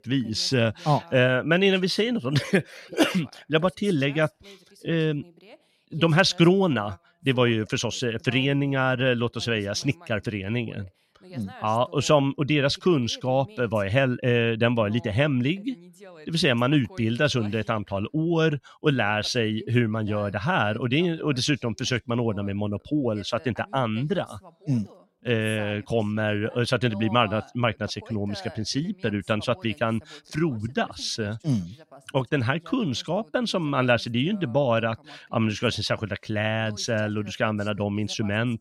Ja. Eh, men innan vi säger något vill jag bara tillägga att eh, de här skråna, det var ju för oss föreningar, låt oss säga snickarföreningen. Mm. Ja, och, som, och deras kunskap var, i hel, eh, den var lite hemlig. Det vill säga man utbildas under ett antal år och lär sig hur man gör det här. Och, det, och Dessutom försöker man ordna med monopol så att inte andra mm. eh, kommer, så att det inte blir marknadsekonomiska principer, utan så att vi kan frodas. Mm. Och den här kunskapen som man lär sig, det är ju inte bara att ja, men du ska ha särskilda klädsel och du ska använda de